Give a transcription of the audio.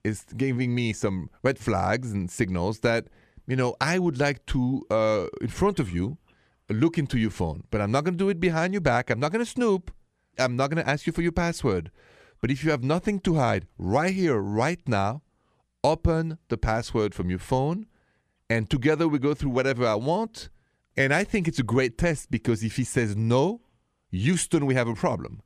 is giving me some red flags and signals that, you know, I would like to, uh, in front of you, look into your phone, but I'm not going to do it behind your back. I'm not going to snoop. I'm not going to ask you for your password. But if you have nothing to hide right here, right now, open the password from your phone and together we go through whatever i want and i think it's a great test because if he says no houston we have a problem